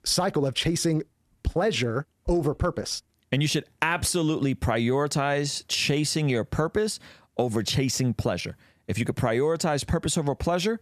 cycle of chasing pleasure over purpose. And you should absolutely prioritize chasing your purpose over chasing pleasure. If you could prioritize purpose over pleasure,